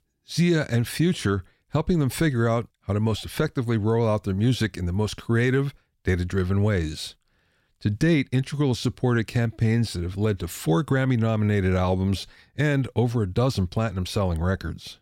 Zia, and Future, helping them figure out how to most effectively roll out their music in the most creative, data driven ways. To date, Integral has supported campaigns that have led to 4 Grammy nominated albums and over a dozen platinum-selling records.